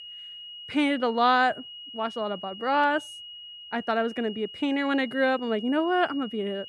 painted a lot watched a lot of bob ross i thought i was going to be a painter when i grew up i'm like you know what i'm going to be an